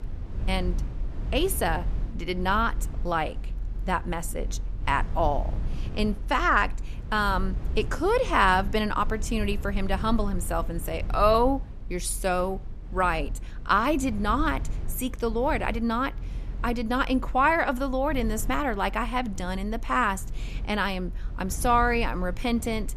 And asa did not like that message at all in fact um, it could have been an opportunity for him to humble himself and say oh you're so right i did not seek the lord i did not i did not inquire of the lord in this matter like i have done in the past and i am i'm sorry i'm repentant